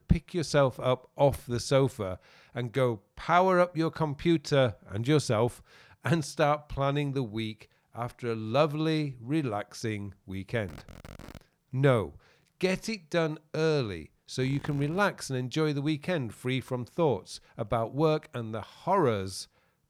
pick yourself up off the sofa and go power up your computer and yourself and start planning the week after a lovely, relaxing weekend. No. Get it done early so you can relax and enjoy the weekend free from thoughts about work and the horrors